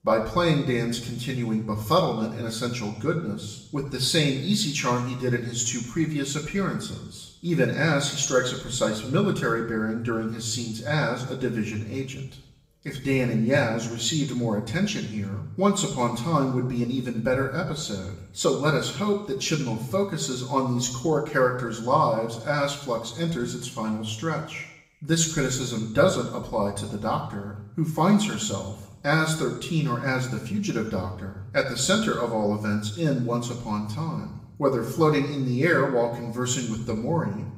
by playing Dan’s continuing befuddlement and essential goodness, with the same easy charm he did in his two previous appearances. Even as he strikes a precise military bearing during his scenes as a division agent. If Dan and Yaz received more attention here, once upon time would be an even better episode. So let us hope that Chibnel focuses on these core characters’ lives as Flux enters its final stretch. This criticism doesn't apply to the Doctor, who finds herself, as Thirteen or as the Fugitive Doctor, at the center of all events in Once Upon Time, whether floating in the air while conversing with the Mori,